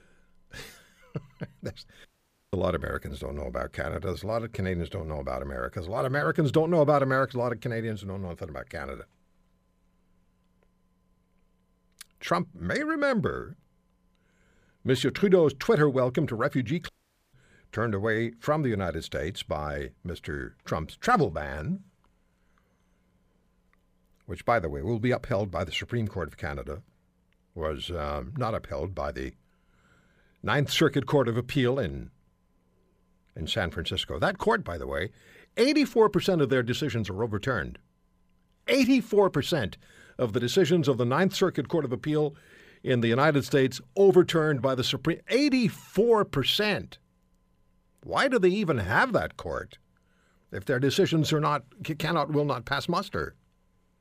There's a lot of Americans don't know about Canada. There's a lot of Canadians don't know about America. There's a, lot know about America. There's a lot of Americans don't know about America. a lot of Canadians don't know nothing about Canada. Trump may remember Monsieur Trudeau's Twitter welcome to refugee claimants. Turned away from the United States by Mr. Trump's travel ban, which by the way will be upheld by the Supreme Court of Canada, was uh, not upheld by the Ninth Circuit Court of Appeal in in San Francisco. That court, by the way, 84% of their decisions are overturned. 84% of the decisions of the Ninth Circuit Court of Appeal in the United States overturned by the Supreme. 84% why do they even have that court if their decisions are not, cannot, will not pass muster?